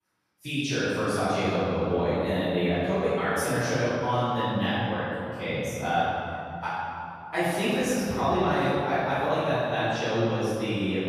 Feature for sachi hoko boy, and then the uh, Kobe Art Center show on the network. Case, uh, I, I think this is probably my. I, I felt like that that show was the